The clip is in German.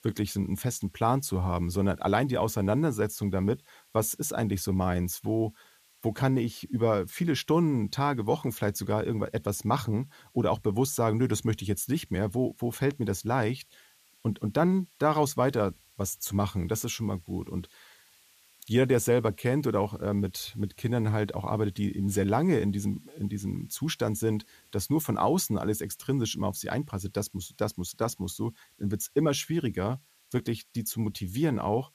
wirklich einen festen Plan zu haben, sondern allein die Auseinandersetzung damit, was ist eigentlich so meins? Wo, wo kann ich über viele Stunden, Tage, Wochen vielleicht sogar irgendwann etwas machen oder auch bewusst sagen, nö, das möchte ich jetzt nicht mehr, wo, wo fällt mir das leicht? Und, und dann daraus weiter was zu machen, das ist schon mal gut. Und jeder, der selber kennt oder auch äh, mit, mit Kindern halt auch arbeitet, die eben sehr lange in diesem in diesem Zustand sind, dass nur von außen alles extrinsisch immer auf sie einprasselt, das musst du, das musst du, das musst du, dann wird es immer schwieriger, wirklich die zu motivieren, auch